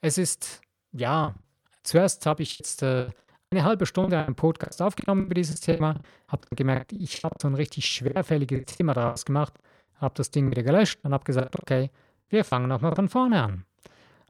Es ist, ja, zuerst habe ich jetzt. Äh, eine halbe Stunde einen Podcast aufgenommen über dieses Thema, habe dann gemerkt, ich habe so ein richtig schwerfälliges Thema daraus gemacht, habe das Ding wieder gelöscht und habe gesagt, okay, wir fangen noch mal von vorne an.